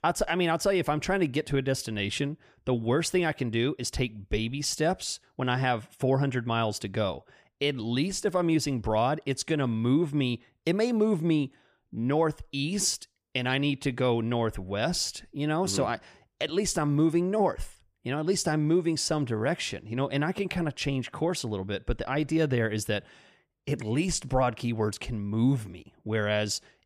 I'll t i mean, I'll tell you if I'm trying to get to a destination, the worst thing I can do is take baby steps when I have four hundred miles to go. At least if I'm using broad, it's gonna move me it may move me northeast and I need to go northwest, you know? Mm-hmm. So I at least I'm moving north. You know at least I'm moving some direction, you know, and I can kind of change course a little bit, but the idea there is that at least broad keywords can move me whereas